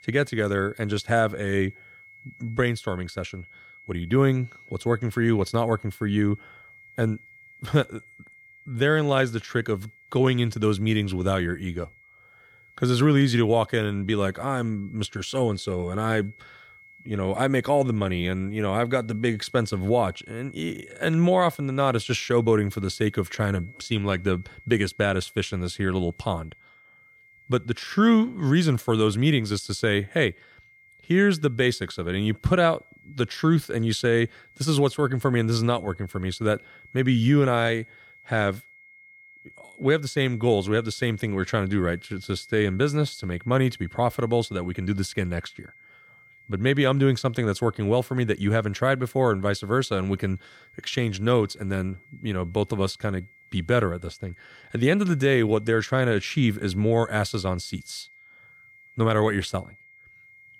to get together and just have a brainstorming session what are you doing what's working for you what's not working for you and Therein lies the trick of going into those meetings without your ego. Cause it's really easy to walk in and be like, I'm Mr. So and so. And I, you know, I make all the money and, you know, I've got the big expensive watch. And, and more often than not, it's just showboating for the sake of trying to seem like the biggest, baddest fish in this here little pond. But the true reason for those meetings is to say, Hey, here's the basics of it. And you put out the truth and you say, this is what's working for me. And this is not working for me so that maybe you and I. Have we have the same goals? We have the same thing we're trying to do, right? To, to stay in business, to make money, to be profitable so that we can do the skin next year. But maybe I'm doing something that's working well for me that you haven't tried before, and vice versa, and we can exchange notes and then, you know, both of us kind of be better at this thing. At the end of the day, what they're trying to achieve is more asses on seats, no matter what you're selling.